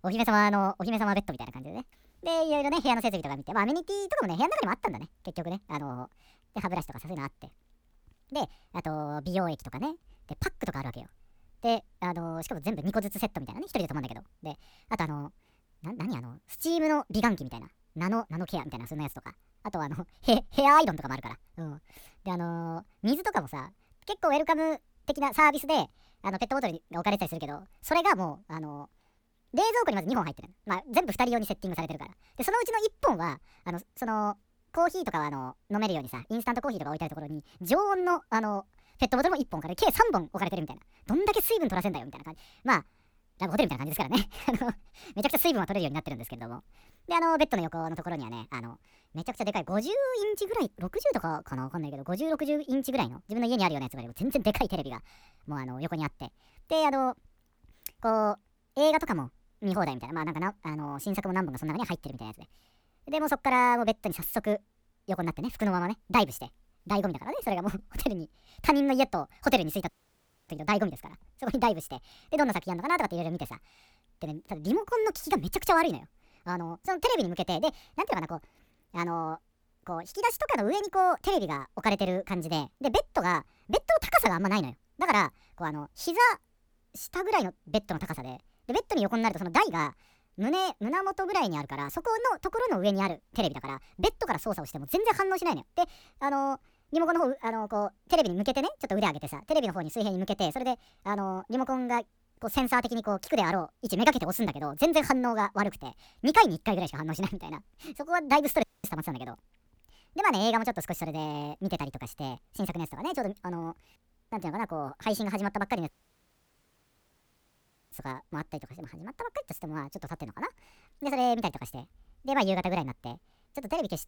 お姫様、あのー、お姫様ベッドみたいな感じでねでいろいろね部屋の設備とか見て、まあ、アメニティとかもね部屋の中にもあったんだね結局ね、あのー、で歯ブラシとかさそういうのあってであと、美容液とかね。で、パックとかあるわけよ。で、あの、しかも全部2個ずつセットみたいなね。1人で泊まるんだけど。で、あと、あの、な、何あの、スチームの美顔器みたいな。ナノ、ナノケアみたいな、そんなやつとか。あと、あの、へ、ヘアアイロンとかもあるから。うん。で、あの、水とかもさ、結構ウェルカム的なサービスで、あの、ペットボトルが置かれてたりするけど、それがもう、あのー、冷蔵庫にまず2本入ってる、まあ、全部2人用にセッティングされてるからでそのうちの1本はあのそのーコーヒーとかはあのー、飲めるようにさインスタントコーヒーとか置いてあるところに常温の、あのー、ペットボトルも1本置かれて計3本置かれてるみたいなどんだけ水分取らせんだよみたいな感じまあラブホテルみたいな感じですからね あのめちゃくちゃ水分は取れるようになってるんですけれどもであのベッドの横のところにはねあのめちゃくちゃでかい50インチぐらい60とかかな分かんないけど5060インチぐらいの自分の家にあるようなやつぐら全然でかいテレビがもうあの横にあってであのこう映画とかも見放題みたいなまあなんかなあの新作も何本かその中には入ってるみたいなやつででもそっからもうベッドに早速横になってね服のままねダイブして醍醐味だからねそれがもうホテルに他人の家とホテルに着いた時の醍醐味ですからそこにダイブしてでどんな作品やるのかなとかっていろいろ見てさでねただリモコンの聞きがめちゃくちゃ悪いのよあのそのテレビに向けてで何ていうのかなこうあのこう引き出しとかの上にこうテレビが置かれてる感じででベッドがベッだからこうあの膝下ぐらいのベッドの高さで,でベッドに横になるとその台が胸胸元ぐらいにあるからそこのところの上にあるテレビだからベッドから操作をしても全然反応しないのよ。であのー、リモコンの方、あのー、こうテレビに向けてねちょっと腕上げてさテレビの方に水平に向けてそれで、あのー、リモコンがセンサー的に聞くであろう位置めがけて押すんだけど全然反応が悪くて2回に1回ぐらいしか反応しないみたいなそこはだいぶストレスたまってたんだけどでまあね映画もちょっと少しそれで見てたりとかして新作のやつとかねちょうどあの何て言うのかな配信が始まったばっかりのやつとかもあったりとかして始まったばっかりとしてもまあちょっと経ってんのかなでそれ見たりとかしてでまあ夕方ぐらいになってちょっとテレビ消し